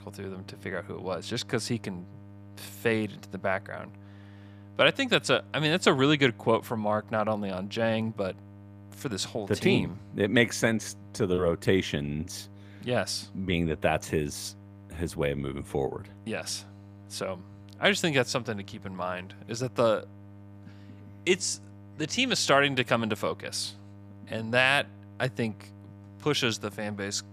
through them to figure out who it was just cuz he can fade into the background but i think that's a i mean that's a really good quote from mark not only on jang but for this whole team. team it makes sense to the rotations yes being that that's his his way of moving forward yes so i just think that's something to keep in mind is that the it's the team is starting to come into focus and that i think pushes the fan base